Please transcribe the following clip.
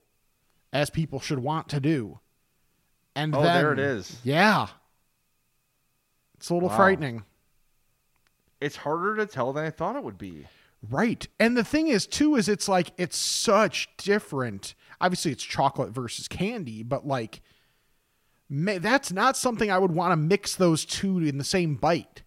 as people should want to do and oh, then, there it is yeah it's a little wow. frightening it's harder to tell than i thought it would be right and the thing is too is it's like it's such different obviously it's chocolate versus candy but like that's not something i would want to mix those two in the same bite